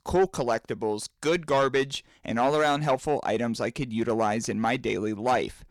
cool collectibles, good garbage, and all around helpful items I could utilize in my daily life.